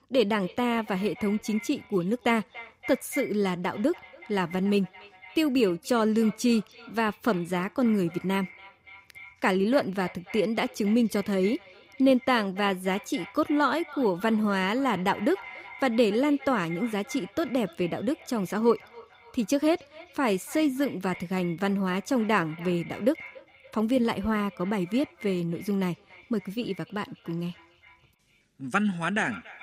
để Đảng ta và hệ thống chính trị của nước ta thật sự là đạo đức là văn minh, tiêu biểu cho lương tri và phẩm giá con người Việt Nam. Cả lý luận và thực tiễn đã chứng minh cho thấy, nền tảng và giá trị cốt lõi của văn hóa là đạo đức và để lan tỏa những giá trị tốt đẹp về đạo đức trong xã hội thì trước hết phải xây dựng và thực hành văn hóa trong Đảng về đạo đức. Phóng viên lại hoa có bài viết về nội dung này. Mời quý vị và các bạn cùng nghe. Văn hóa đảng